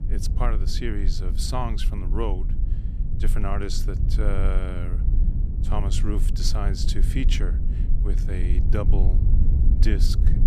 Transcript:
it's part of the series of songs from the road, different artists that uh, Thomas Roof decides to feature with a double disc uh,